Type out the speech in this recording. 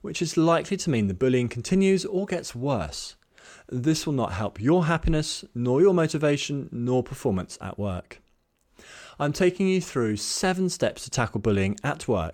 which is likely to mean the bullying continues or gets worse. This will not help your happiness, nor your motivation, nor performance at work. I'm taking you through seven steps to tackle bullying at